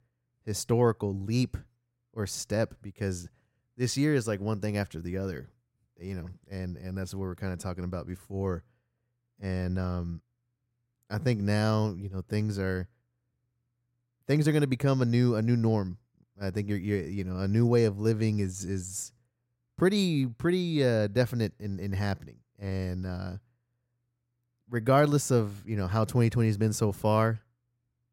historical leap or step because this year is like one thing after the other you know and and that's what we we're kind of talking about before and um I think now, you know, things are things are going to become a new a new norm. I think you you you know, a new way of living is is pretty pretty uh, definite in, in happening. And uh, regardless of, you know, how 2020 has been so far,